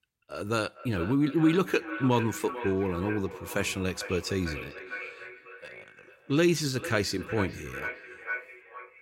that you know we we look at modern football and all the professional expertise in it uh, Lees is a case in point here.